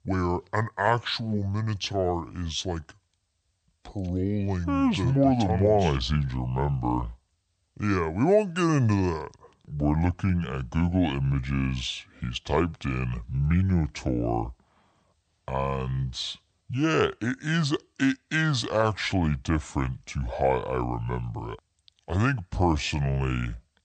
where an actual Minotaur is like paroling. There's the, more the than tunnels. one I seem to remember. Yeah, we won't get into that. We're looking at Google Images. He's typed in minotaur and yeah, it is it is actually different to how I remember it. I think personally,